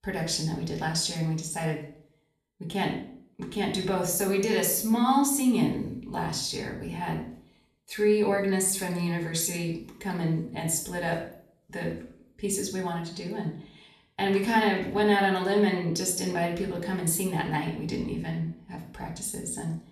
production that we did last year and we decided we can't we can't do both so we did a small sing in last year we had three organists from the university come in and split up the pieces we wanted to do and and we kind of went out on a limb and just invited people to come and sing that night. We didn't even have practices, and